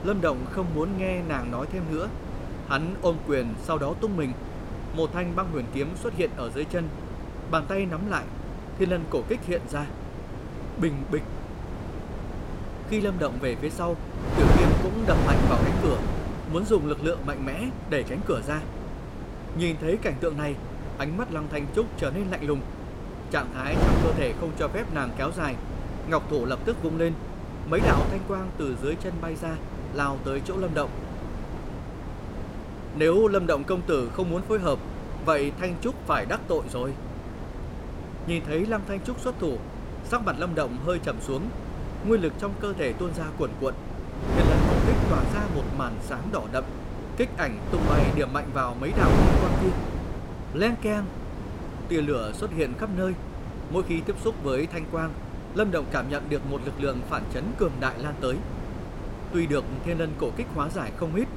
lâm động không muốn nghe nàng nói thêm nữa hắn ôm quyền sau đó tung mình một thanh băng huyền kiếm xuất hiện ở dưới chân bàn tay nắm lại thiên lân cổ kích hiện ra bình bịch khi lâm động về phía sau tiểu viêm cũng đập mạnh vào cánh cửa muốn dùng lực lượng mạnh mẽ để cánh cửa ra nhìn thấy cảnh tượng này ánh mắt lăng thanh trúc trở nên lạnh lùng trạng thái trong cơ thể không cho phép nàng kéo dài ngọc thủ lập tức vung lên mấy đạo thanh quang từ dưới chân bay ra lao tới chỗ lâm động nếu lâm động công tử không muốn phối hợp vậy thanh trúc phải đắc tội rồi nhìn thấy lăng thanh trúc xuất thủ sắc mặt lâm động hơi trầm xuống nguyên lực trong cơ thể tuôn ra cuồn cuộn, cuộn thiên lân cổ kích tỏa ra một màn sáng đỏ đậm, kích ảnh tung bay điểm mạnh vào mấy đạo thanh quang kia. Len keng, tia lửa xuất hiện khắp nơi. Mỗi khi tiếp xúc với thanh quang, Lâm Động cảm nhận được một lực lượng phản chấn cường đại lan tới. Tuy được thiên lân cổ kích hóa giải không ít,